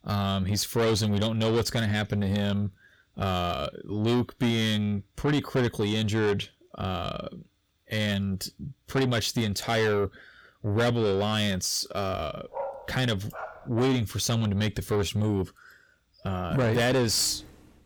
um, he's frozen. We don't know what's going to happen to him. Uh, Luke being pretty critically injured, uh, and pretty much the entire Rebel Alliance uh, kind of waiting for someone to make the first move. Uh, right. That is,